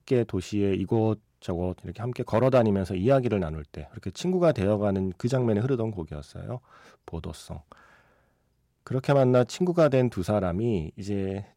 도시의 이곳 저곳 이렇게 함께 걸어다니면서 이야기를 나눌 때 이렇게 친구가 되어가는 그 장면에 흐르던 곡이었어요. 보도성. 그렇게 만나 친구가 된두 사람이 이제